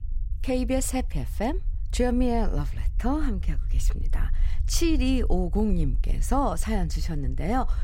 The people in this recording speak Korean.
e KBS 해피 FM 주현미의 Love Letter 함께 하고 계십니다. 7 2 5 0님께서 사연 주셨는데요.